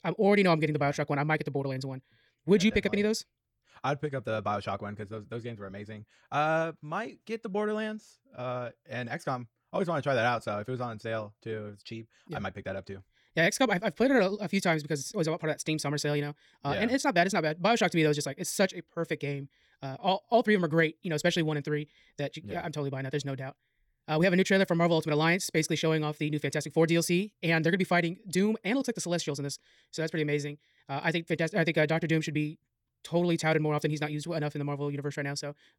I already know I'm getting the BioShock one. I might get the Borderlands one. Would yeah, you definitely. pick up any of those? I'd pick up the BioShock one cuz those those games were amazing. Uh, might get the Borderlands, uh, and XCOM I always want to try that out. So, if it was on sale too, it's cheap. Yeah. I might pick that up too. Yeah, X Cup, I've, I've played it a, a few times because it's always a lot part of that Steam summer sale, you know? Uh, yeah. And it's not bad. It's not bad. Bioshock to me, though, is just like, it's such a perfect game. Uh, All, all three of them are great, you know, especially one and three, that you, yeah. Yeah, I'm totally buying that. There's no doubt. Uh, we have a new trailer for Marvel Ultimate Alliance, basically showing off the new Fantastic Four DLC, and they're going to be fighting Doom and it looks like the Celestials in this, so that's pretty amazing. Uh, I think Fantastic, I think uh, Doctor Doom should be totally touted more often. He's not used enough in the Marvel universe right now, so